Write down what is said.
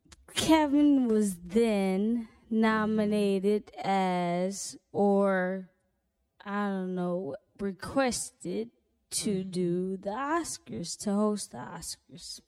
Kevin was then nominated mm-hmm. as, or I don't know, requested to mm-hmm. do the Oscars to host the Oscars.